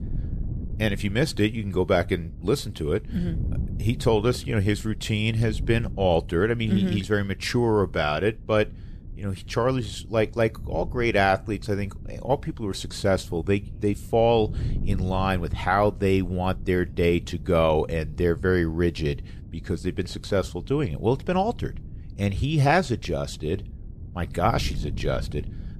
and if you missed it, you can go back and listen to it. Mm-hmm. he told us, you know, his routine has been altered. i mean, mm-hmm. he, he's very mature about it. but, you know, charlie's like, like all great athletes, i think, all people who are successful, they, they fall in line with how they want their day to go and they're very rigid because they've been successful doing it. well, it's been altered. and he has adjusted. my gosh, he's adjusted.